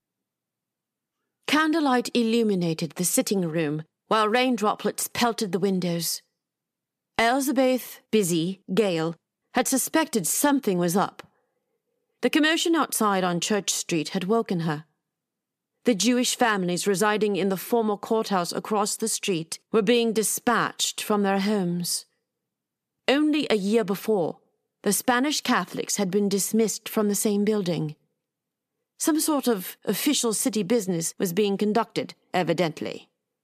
Candlelight illuminated the sitting room while raindroplets pelted the windows. Elizabeth, busy, gale, had suspected something was up. The commotion outside on Church Street had woken her. The Jewish families residing in the former courthouse across the street were being dispatched from their homes. Only a year before, the Spanish Catholics had been dismissed from the same building. Some sort of official city business was being conducted, evidently.